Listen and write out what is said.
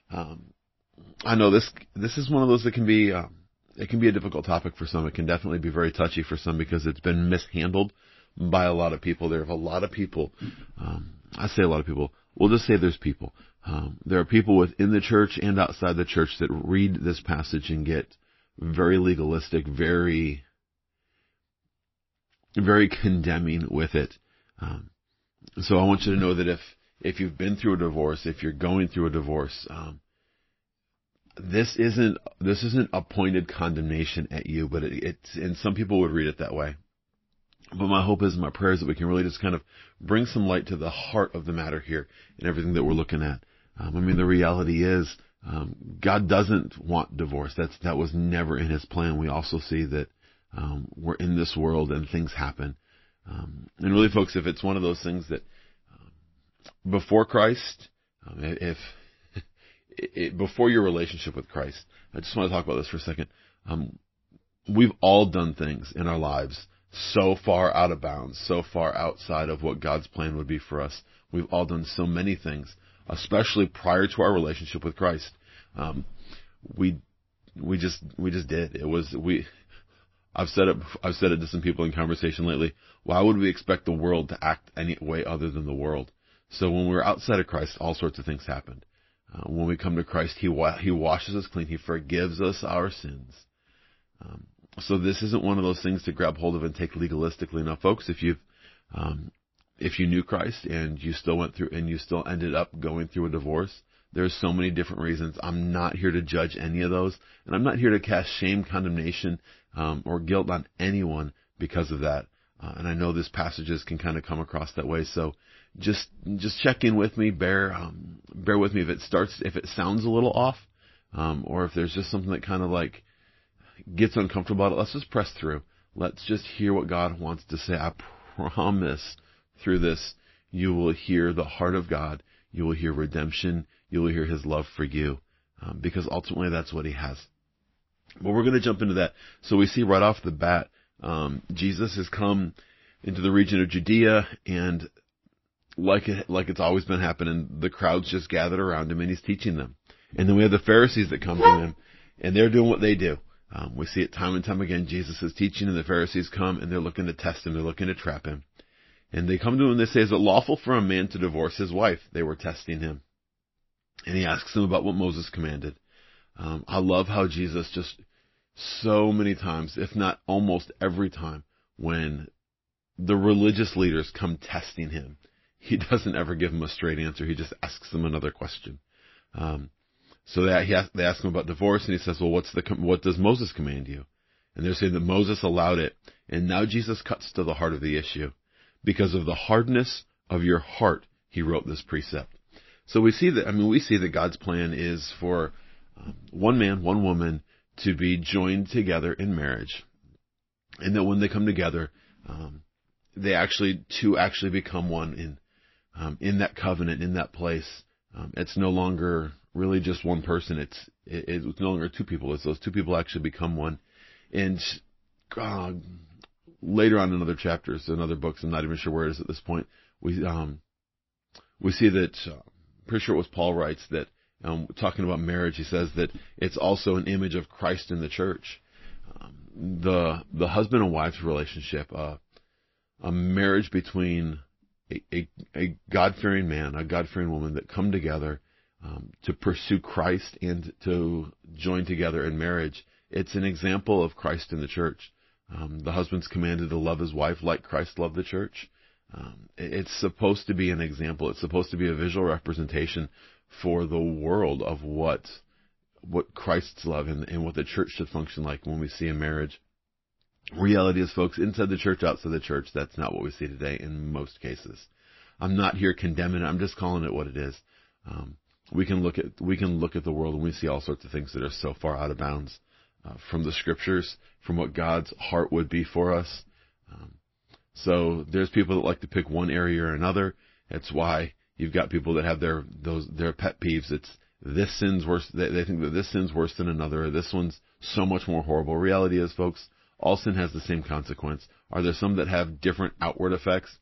um, I know this this is one of those that can be uh, it can be a difficult topic for some. It can definitely be very touchy for some because it's been mishandled by a lot of people. There have a lot of people. Um, I say a lot of people. We'll just say there's people. Um, there are people within the church and outside the church that read this passage and get very legalistic, very, very condemning with it. Um, so I want you to know that if if you've been through a divorce, if you're going through a divorce, um, this isn't this isn't a pointed condemnation at you, but it it's, and some people would read it that way. But my hope is, my prayers that we can really just kind of bring some light to the heart of the matter here and everything that we're looking at. Um, I mean, the reality is, um, God doesn't want divorce. That's that was never in His plan. We also see that um, we're in this world and things happen. Um, and really, folks, if it's one of those things that um, before Christ, um, if, if before your relationship with Christ, I just want to talk about this for a second. Um, we've all done things in our lives so far out of bounds, so far outside of what God's plan would be for us. We've all done so many things especially prior to our relationship with christ um we we just we just did it was we i've said it before, i've said it to some people in conversation lately why would we expect the world to act any way other than the world so when we we're outside of christ all sorts of things happened. Uh, when we come to christ he wa- he washes us clean he forgives us our sins um, so this isn't one of those things to grab hold of and take legalistically now folks if you've um if you knew Christ and you still went through and you still ended up going through a divorce, there's so many different reasons. I'm not here to judge any of those and I'm not here to cast shame, condemnation, um, or guilt on anyone because of that. Uh, and I know this passages can kind of come across that way. So just, just check in with me, bear, um, bear with me. If it starts, if it sounds a little off, um, or if there's just something that kind of like gets uncomfortable about it, let's just press through. Let's just hear what God wants to say. I promise. Through this, you will hear the heart of God. You will hear redemption. You will hear His love for you, um, because ultimately that's what He has. But well, we're going to jump into that. So we see right off the bat, um, Jesus has come into the region of Judea, and like like it's always been happening, the crowds just gathered around Him, and He's teaching them. And then we have the Pharisees that come to Him, and they're doing what they do. Um, we see it time and time again. Jesus is teaching, and the Pharisees come, and they're looking to test Him. They're looking to trap Him. And they come to him and they say, Is it lawful for a man to divorce his wife? They were testing him. And he asks them about what Moses commanded. Um, I love how Jesus just so many times, if not almost every time, when the religious leaders come testing him, he doesn't ever give them a straight answer. He just asks them another question. Um, so they, they ask him about divorce and he says, Well, what's the, what does Moses command you? And they're saying that Moses allowed it. And now Jesus cuts to the heart of the issue because of the hardness of your heart he wrote this precept so we see that i mean we see that god's plan is for um, one man one woman to be joined together in marriage and that when they come together um, they actually two actually become one in um, in that covenant in that place um, it's no longer really just one person it's it, it's no longer two people it's those two people actually become one and god later on in other chapters in other books i'm not even sure where it is at this point we, um, we see that uh, pretty sure it was paul writes that um, talking about marriage he says that it's also an image of christ in the church um, the, the husband and wife's relationship uh, a marriage between a, a, a god-fearing man a god-fearing woman that come together um, to pursue christ and to join together in marriage it's an example of christ in the church um, the husband's commanded to love his wife like christ loved the church um, it's supposed to be an example it's supposed to be a visual representation for the world of what what christ's love and, and what the church should function like when we see a marriage reality is folks inside the church outside the church that's not what we see today in most cases i'm not here condemning it. i'm just calling it what it is um, we can look at we can look at the world and we see all sorts of things that are so far out of bounds uh, from the scriptures, from what God's heart would be for us. Um, so there's people that like to pick one area or another. It's why you've got people that have their those their pet peeves. It's this sin's worse. They, they think that this sin's worse than another. This one's so much more horrible. Reality is, folks, all sin has the same consequence. Are there some that have different outward effects?